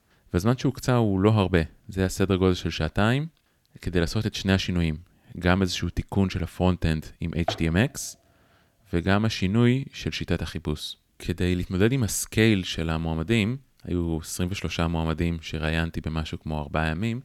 והזמן שהוקצה הוא לא הרבה, זה הסדר גודל של שעתיים, כדי לעשות את שני השינויים, גם איזשהו תיקון של הפרונט-אנד עם HDMX, וגם השינוי של שיטת החיפוש. כדי להתמודד עם הסקייל של המועמדים, היו 23 מועמדים שראיינתי במשהו כמו 4 ימים,